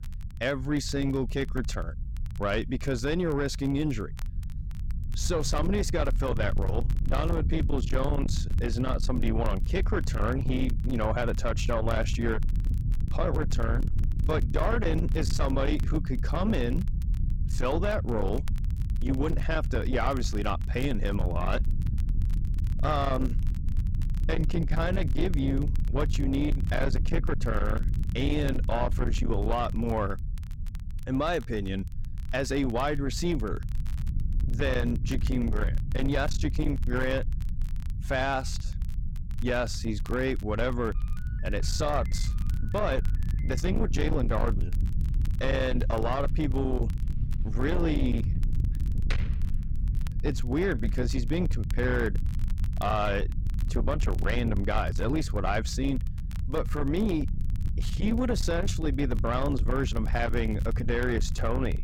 every single kick return, right? Because then you're risking injury. So, somebody's got to fill that role. Donovan Peoples Jones is not somebody you want on kick return. He, you know, had a touchdown last year, putt return. But Darden is somebody who could come in, fill that role. You wouldn't have to, you're yeah, obviously not paying him a lot, um, and can kind of give you what you need as a kick returner and offers you a lot more, in my opinion, as a wide receiver than Jakeem Grant. And yes, Jakeem Grant, fast. Yes, he's great, whatever. And it sucks. But the thing with Jalen Darden, and a lot of people, really, it's weird because he's being compared uh, to a bunch of random guys. At least what I've seen, but for me, he would essentially be the Browns' version of having a Kadarius Tony